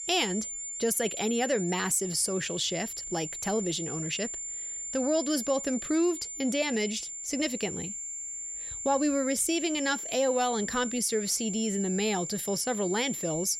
and just like any other massive social shift like television ownership the world was both improved and damaged significantly while we were receiving enough aol and compuserve cds in the mail to fill several landfills